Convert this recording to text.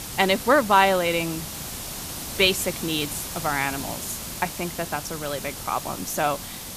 And if we're violating basic needs of our animals, I think that that's a really big problem. So